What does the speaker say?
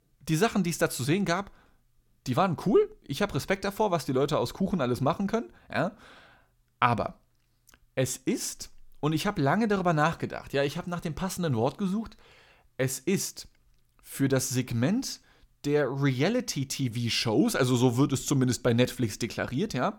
die Sachen, die es da zu sehen gab, die waren cool. Ich habe Respekt davor, was die Leute aus Kuchen alles machen können. Ja? Aber es ist, und ich habe lange darüber nachgedacht, ja, ich habe nach dem passenden Wort gesucht, es ist für das Segment. Der Reality-TV-Shows, also so wird es zumindest bei Netflix deklariert, ja.